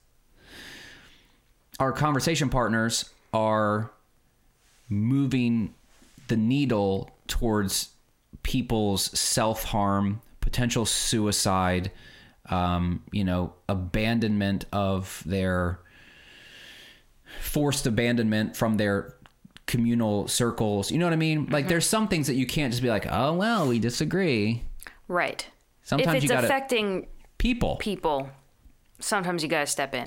our conversation partners are moving the needle towards people's self harm, potential suicide, um, you know, abandonment of their forced abandonment from their communal circles you know what i mean like mm-hmm. there's some things that you can't just be like oh well we disagree right sometimes if it's you affecting people people sometimes you gotta step